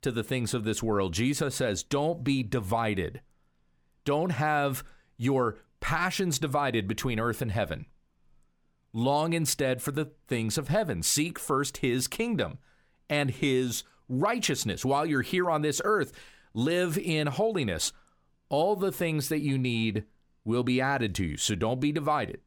to the things of this world. Jesus says, Don't be divided. Don't have your passions divided between earth and heaven. Long instead for the things of heaven. Seek first his kingdom and his righteousness. While you're here on this earth, live in holiness. All the things that you need will be added to you. So don't be divided